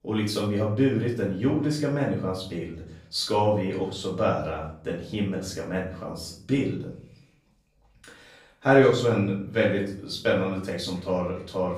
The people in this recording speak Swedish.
Och liksom vi har burit den jordiska människans bild, ska vi också bära den himmelska människans bild. Här är också en väldigt spännande text som tar, tar